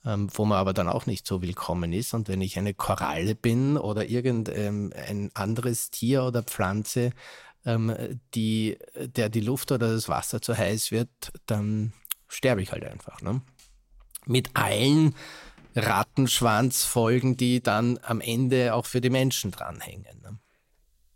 wo man aber dann auch nicht so willkommen ist. Und wenn ich eine Koralle bin oder irgendein ähm, anderes Tier oder Pflanze, ähm, die, der die Luft oder das Wasser zu heiß wird, dann sterbe ich halt einfach. Ne? Mit allen. Rattenschwanzfolgen, folgen, die dann am Ende auch für die Menschen dranhängen.